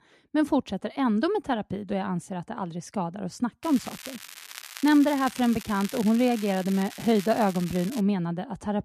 men fortsätter ändå med terapi då jag anser att det aldrig skadar att snacka om saker. nämnde det här för en bekant och hon reagerade med höjda ögonbryn och menade att